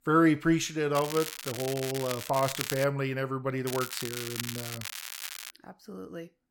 very appreciative of it. The whole uh, foster family and everybody that works here. And, uh, absolutely.